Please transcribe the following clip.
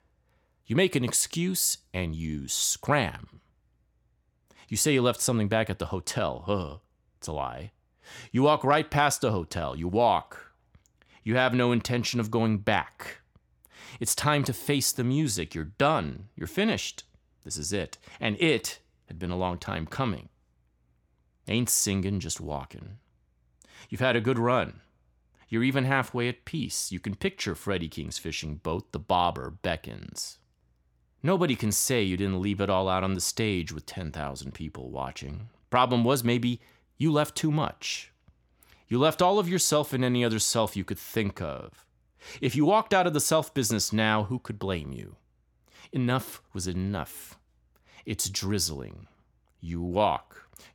You make an excuse and you scram. You say you left something back at the hotel. Huh, it's a lie. You walk right past the hotel. You walk. You have no intention of going back. It's time to face the music. You're done. You're finished this is it and it had been a long time coming ain't singin just walkin you've had a good run you're even halfway at peace you can picture freddie king's fishing boat the bobber beckons nobody can say you didn't leave it all out on the stage with 10,000 people watching problem was maybe you left too much you left all of yourself and any other self you could think of if you walked out of the self business now who could blame you enough was enough it's drizzling. You walk.